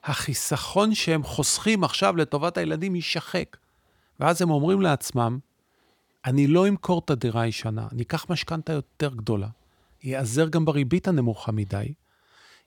החיסכון שהם חוסכים עכשיו לטובת הילדים יישחק. ואז הם אומרים לעצמם, אני לא אמכור את הדירה הישנה, אני אקח משכנתה יותר גדולה, ייעזר גם בריבית הנמוכה מדי,